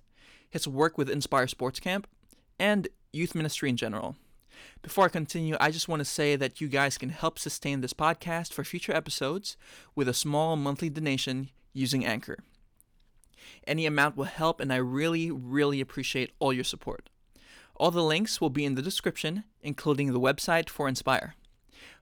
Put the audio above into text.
his work with Inspire Sports Camp, and youth ministry in general. Before I continue, I just want to say that you guys can help sustain this podcast for future episodes with a small monthly donation using Anchor. Any amount will help, and I really, really appreciate all your support. All the links will be in the description, including the website for Inspire.